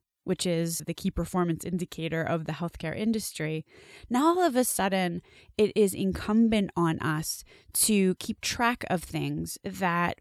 which is the key performance indicator of the healthcare industry, now all of a sudden it is incumbent on us to keep track of things that